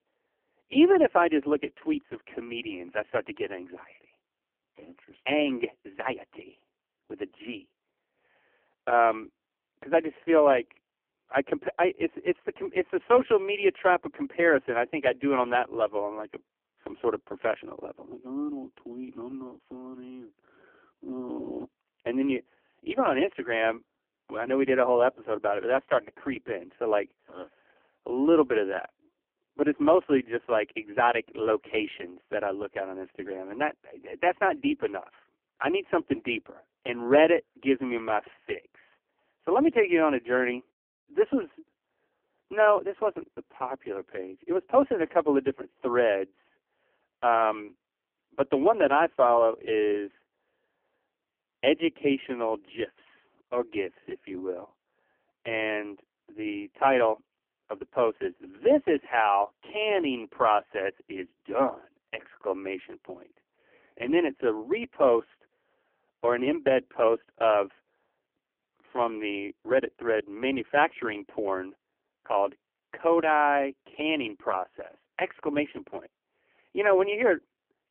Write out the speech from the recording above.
Even if I just look at tweets of comedians, I start to get anxiety. Interesting. Anxiety, with a G. Um, Cause I just feel like, I, com- I it's it's the com- it's the social media trap of comparison. I think I do it on that level, on like a some sort of professional level. Like I don't tweet and I'm not funny. And, oh. and then you, even on Instagram, I know we did a whole episode about it, but that's starting to creep in. So like, yeah. a little bit of that. But it's mostly just like exotic locations that I look at on Instagram. And that, that's not deep enough. I need something deeper. And Reddit gives me my fix. So let me take you on a journey. This was, no, this wasn't the popular page. It was posted in a couple of different threads. Um, but the one that I follow is Educational GIFs or GIFs, if you will. And the title, of the post is this is how canning process is done exclamation point and then it's a repost or an embed post of from the reddit thread manufacturing porn called codi canning process exclamation point you know when you hear